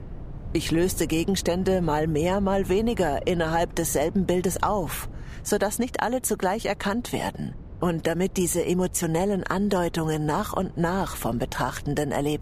Ich löste Gegenstände mal mehr, mal weniger innerhalb desselben Bildes auf, so dass nicht alle zugleich erkannt werden und damit diese emotionellen Andeutungen nach und nach vom Betrachtenden